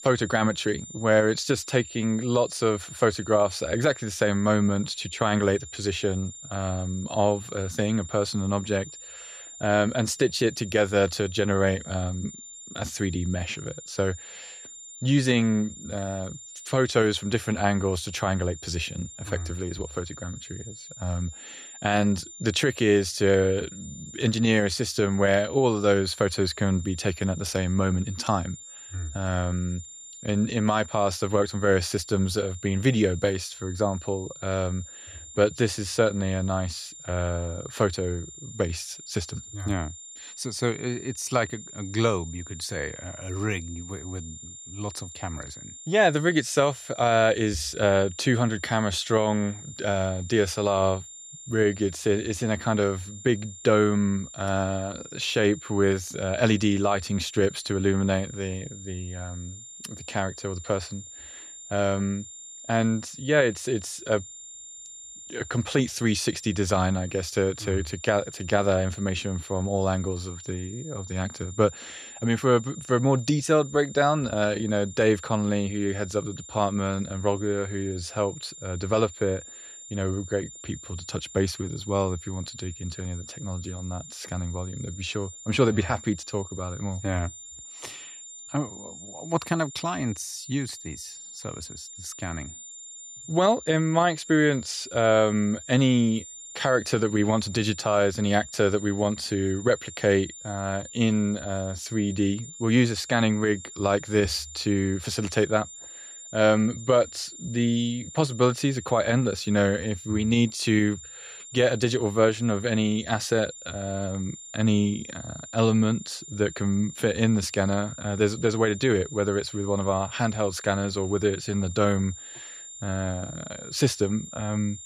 Photogrammetry, where it's just taking lots of photographs at exactly the same moment to triangulate the position um, of a thing, a person, an object, um, and stitch it together to generate um, a 3D mesh of it. So, using uh, photos from different angles to triangulate position effectively mm. is what photogrammetry is. Um, and the trick is to engineer a system where all of those photos can be taken at the same moment in time. Mm. Um, in in my past, I've worked on various systems that have been video based, for example. Um, but this is certainly a nice uh, photo based system. Yeah. So so it's like a, a globe, you could say, a, a rig with, with lots of cameras in. Yeah, the rig itself uh, is a 200 camera strong uh, DSLR rig. It's, it's in a kind of big dome uh, shape with uh, LED lighting strips to illuminate the the. Um, the character or the person um and yeah it's it's a, a complete 360 design i guess to to mm-hmm. to gather to gather information from all angles of the of the actor but i mean for a for a more detailed breakdown uh you know dave connolly who heads up the department and roger who has helped uh, develop it you know great people to touch base with as well if you want to dig into any of the technology on that scanning volume they'd be sure i'm sure they'd be happy to talk about it more yeah what kind of clients use these services, the scanning? Well, in my experience, um, any character that we want to digitize, any actor that we want to replicate uh, in uh, 3D, we'll use a scanning rig like this to facilitate that. Um, but the possibilities are quite endless. You know, if we need to. Get a digital version of any asset, um, any uh, element that can fit in the scanner. Uh, there's, there's a way to do it, whether it's with one of our handheld scanners or whether it's in the dome uh, system. Um,